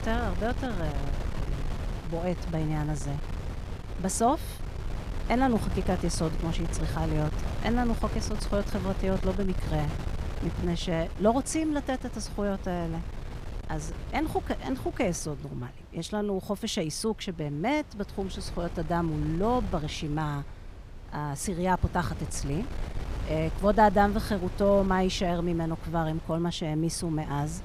הרבה יותר בועט בעניין הזה. בסוף, אין לנו חקיקת יסוד כמו שהיא צריכה להיות, אין לנו חוק יסוד זכויות חברתיות, לא במקרה. מפני שלא רוצים לתת את הזכויות האלה. אז אין חוקי חוק יסוד נורמליים. יש לנו חופש העיסוק שבאמת בתחום של זכויות אדם הוא לא ברשימה העשירייה הפותחת אצלי. כבוד האדם וחירותו, מה יישאר ממנו כבר עם כל מה שהעמיסו מאז?